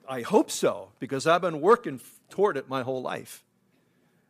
I hope so, because I've been working toward it my whole life.